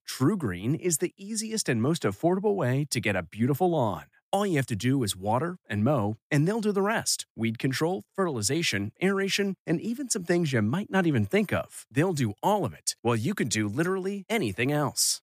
True Green is the easiest and most affordable way to get a beautiful lawn. All you have to do is water and mow, and they'll do the rest: weed control, fertilization, aeration, and even some things you might not even think of. They'll do all of it, while well, you can do literally anything else.